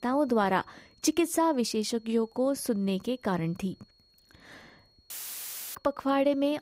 द्वारा चिकित्सा विशेषज्ञों को सुनने के कारण थी पिछले पखवाड़े में